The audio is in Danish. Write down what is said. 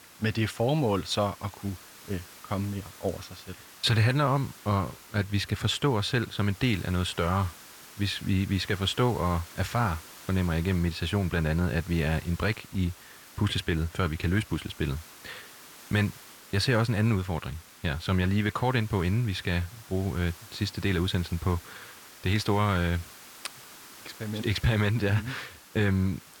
med det formål så at kunne øh, komme mere over sig selv. Så det handler om, at, at, vi skal forstå os selv som en del af noget større. Hvis vi, vi skal forstå og erfare, fornemmer jeg gennem meditation blandt andet, at vi er en brik i puslespillet, før vi kan løse puslespillet. Men jeg ser også en anden udfordring her, som jeg lige vil kort ind på, inden vi skal bruge øh, sidste del af udsendelsen på det helt store øh, eksperiment. Ja. Mm-hmm.